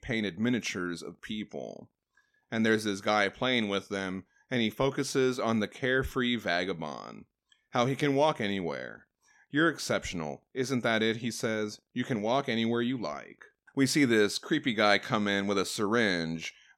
painted miniatures of people and there's this guy playing with them and he focuses on the carefree vagabond. how he can walk anywhere you're exceptional isn't that it he says you can walk anywhere you like we see this creepy guy come in with a syringe.